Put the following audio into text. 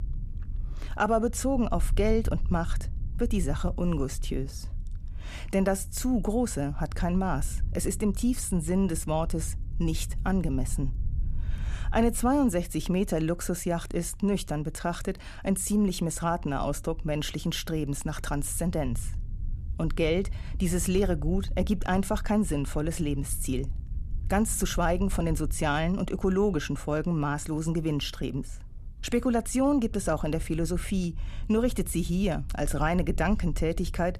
Aber bezogen auf Geld und Macht wird die Sache ungustiös. Denn das Zu Große hat kein Maß, es ist im tiefsten Sinn des Wortes nicht angemessen. Eine 62 Meter Luxusjacht ist, nüchtern betrachtet, ein ziemlich missratener Ausdruck menschlichen Strebens nach Transzendenz. Und Geld, dieses leere Gut, ergibt einfach kein sinnvolles Lebensziel. Ganz zu schweigen von den sozialen und ökologischen Folgen maßlosen Gewinnstrebens. Spekulation gibt es auch in der Philosophie, nur richtet sie hier, als reine Gedankentätigkeit,